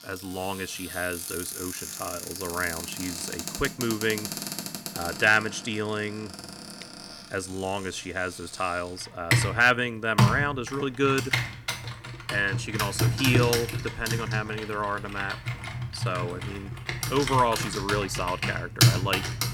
as long as she has those ocean tiles around she's a quick moving uh, damage dealing as long as she has those tiles uh, so having them around is really good and she can also heal depending on how many there are in the map so i mean Overall, she's a really solid character. I like